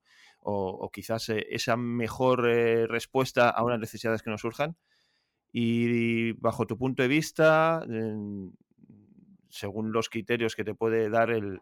o, o quizás eh, esa mejor eh, respuesta a unas necesidades que nos surjan. Y bajo tu punto de vista, eh, según los criterios que te puede dar el,